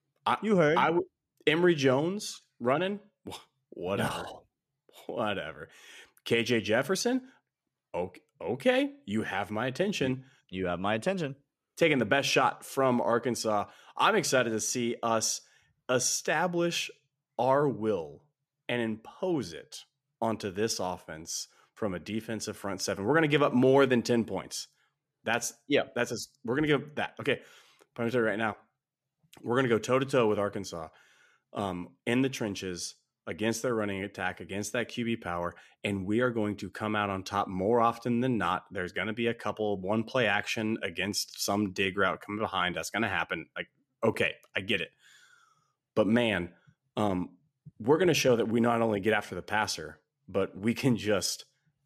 I, I, you heard. I, Emory Jones running, whatever, whatever. whatever. KJ Jefferson, okay, okay, you have my attention. You have my attention. Taking the best shot from Arkansas. I'm excited to see us establish our will and impose it onto this offense from a defensive front seven. We're going to give up more than 10 points. That's, yeah, that's us we're going to give up that. Okay, I'm right now we're going to go toe to toe with Arkansas um, in the trenches. Against their running attack, against that QB power, and we are going to come out on top more often than not. There's going to be a couple one play action against some dig route coming behind. That's going to happen. Like, okay, I get it. But man, um, we're going to show that we not only get after the passer, but we can just